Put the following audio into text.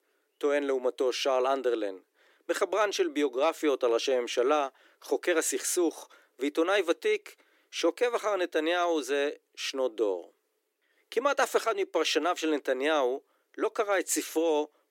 טוען לעומתו שרל אנדרלן, מחברן של ביוגרפיות על ראשי ממשלה, חוקר הסכסוך ועיתונאי ותיק שעוקב אחר נתניהו זה שנות דור. כמעט אף אחד מפרשניו של נתניהו לא קרא את ספרו